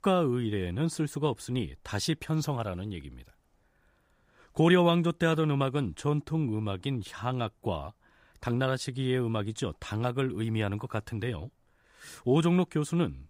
쓸 수가 없으니 다시 편성하라는 얘기입니다. 고려 왕조 때 하던 음악은 전통 음악인 향악과 당나라 시기의 음악이죠. 당악을 의미하는 것 같은데요. 오종록 교수는